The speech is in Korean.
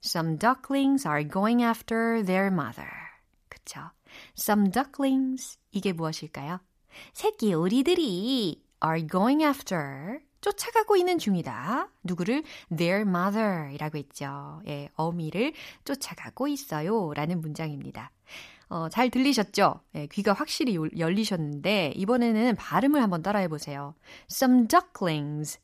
Some ducklings are going after their mother. 그쵸? Some ducklings 이게 무엇일까요? 새끼 오리들이 are going after, 쫓아가고 있는 중이다. 누구를? their mother. 이라고 했죠. 예, 어미를 쫓아가고 있어요. 라는 문장입니다. 어, 잘 들리셨죠? 예, 귀가 확실히 열리셨는데, 이번에는 발음을 한번 따라해 보세요. Some ducklings.